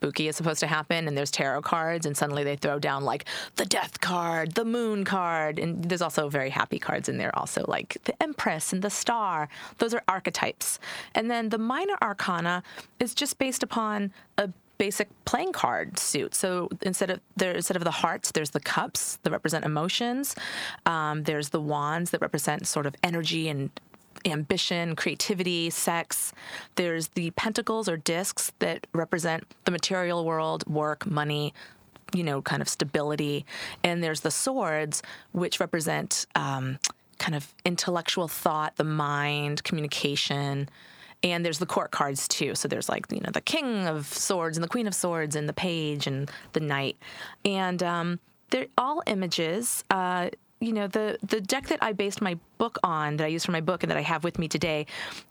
is supposed to happen and there's tarot cards and suddenly they throw down like the death card, the moon card, and there's also very happy cards in there also like the empress and the star. those are archetypes. And then the minor arcana is just based upon, Basic playing card suit. So instead of there, instead of the hearts, there's the cups that represent emotions. Um, there's the wands that represent sort of energy and ambition, creativity, sex. There's the pentacles or discs that represent the material world, work, money, you know, kind of stability. And there's the swords, which represent um, kind of intellectual thought, the mind, communication. And there's the court cards too. So there's like you know the king of swords and the queen of swords and the page and the knight, and um, they're all images. Uh, you know the the deck that I based my book on, that I use for my book and that I have with me today,